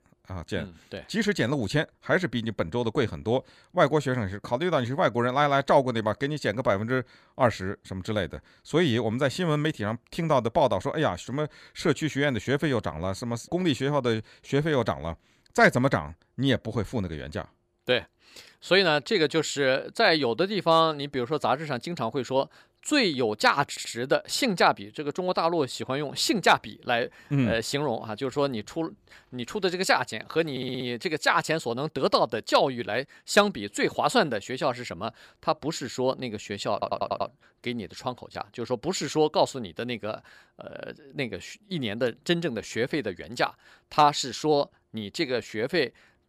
啊减，对，即使减了五千，还是比你本州的贵很多。外国学生也是考虑到你是外国人，来来,来照顾你吧，给你减个百分之二十什么之类的。所以我们在新闻媒体上听到的报道说，哎呀，什么社区学院的学费又涨了，什么公立学校的学费又涨了。再怎么涨，你也不会付那个原价。对，所以呢，这个就是在有的地方，你比如说杂志上经常会说最有价值的性价比。这个中国大陆喜欢用性价比来、嗯、呃形容啊，就是说你出你出的这个价钱和你这个价钱所能得到的教育来相比，最划算的学校是什么？它不是说那个学校给你的窗口价，就是说不是说告诉你的那个呃那个一年的真正的学费的原价，它是说你这个学费。